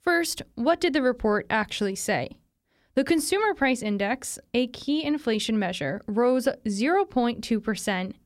First, what did the report actually say? The Consumer Price Index, a key inflation measure, rose